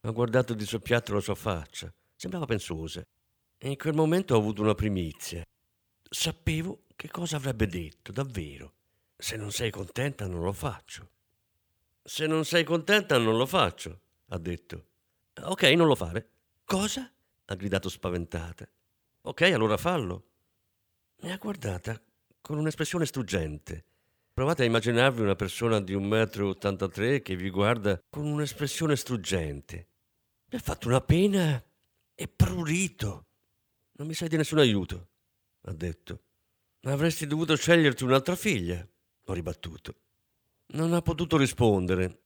Ha guardato di soppiatto la sua faccia. Sembrava pensosa. In quel momento ho avuto una primizia. Sapevo che cosa avrebbe detto, davvero. Se non sei contenta non lo faccio. Se non sei contenta non lo faccio, ha detto. Ok, non lo fare. Cosa? ha gridato spaventata. Ok, allora fallo. Mi ha guardata con un'espressione struggente. Provate a immaginarvi una persona di un metro che vi guarda con un'espressione struggente. Mi ha fatto una pena e prurito. Non mi sei di nessun aiuto, ha detto. avresti dovuto sceglierti un'altra figlia. Ho ribattuto. Non ha potuto rispondere.